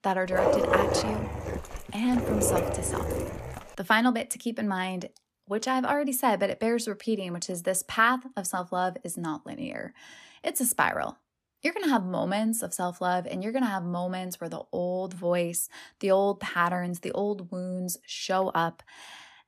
that are directed at you and from self to self. The final bit to keep in mind, which I've already said, but it bears repeating, which is this path of self love is not linear, it's a spiral. You're gonna have moments of self love, and you're gonna have moments where the old voice, the old patterns, the old wounds show up.